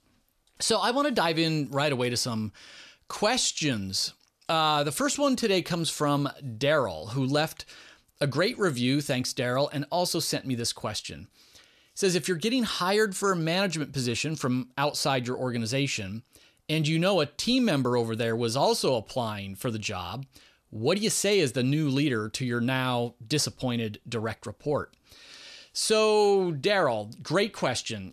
So I want to dive in right away to some questions. Uh, the first one today comes from Daryl, who left a great review. Thanks, Daryl, and also sent me this question says if you're getting hired for a management position from outside your organization and you know a team member over there was also applying for the job what do you say as the new leader to your now disappointed direct report so daryl great question